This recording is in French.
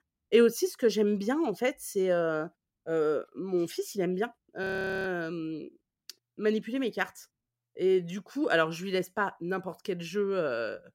Et aussi ce que j'aime bien, en fait, c'est euh, euh, mon fils, il aime bien. Euh, Manipuler mes cartes. Et du coup, alors je lui laisse pas n'importe quel jeu